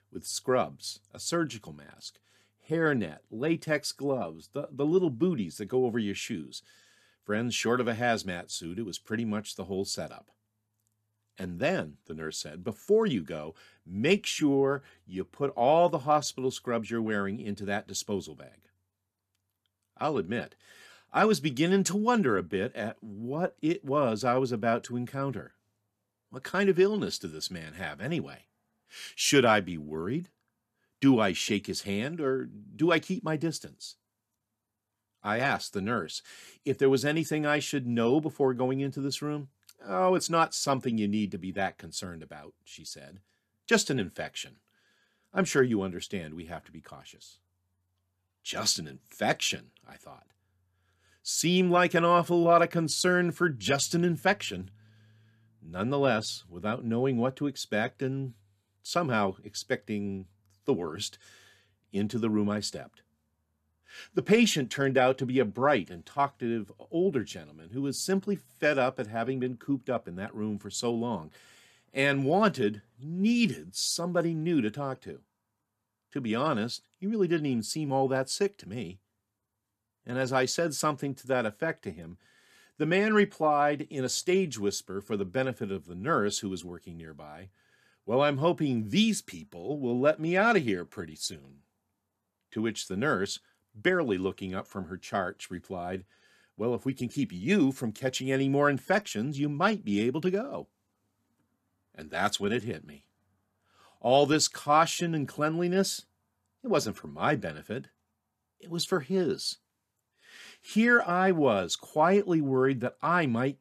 with scrubs, a surgical mask, hair net, latex gloves, the, the little booties that go over your shoes. Friends, short of a hazmat suit, it was pretty much the whole setup. And then, the nurse said, before you go, make sure you put all the hospital scrubs you're wearing into that disposal bag. I'll admit, I was beginning to wonder a bit at what it was I was about to encounter. What kind of illness did this man have, anyway? Should I be worried? Do I shake his hand or do I keep my distance? I asked the nurse if there was anything I should know before going into this room. Oh, it's not something you need to be that concerned about, she said. Just an infection. I'm sure you understand we have to be cautious. Just an infection, I thought. Seemed like an awful lot of concern for just an infection. Nonetheless, without knowing what to expect, and somehow expecting the worst, into the room I stepped. The patient turned out to be a bright and talkative older gentleman who was simply fed up at having been cooped up in that room for so long and wanted, needed somebody new to talk to. To be honest, he really didn't even seem all that sick to me. And as I said something to that effect to him, the man replied in a stage whisper for the benefit of the nurse who was working nearby, Well, I'm hoping these people will let me out of here pretty soon. To which the nurse, barely looking up from her charts replied well if we can keep you from catching any more infections you might be able to go. and that's when it hit me all this caution and cleanliness it wasn't for my benefit it was for his here i was quietly worried that i might